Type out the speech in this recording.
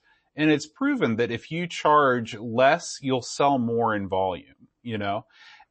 and it's proven that if you charge less you'll sell more in volume you know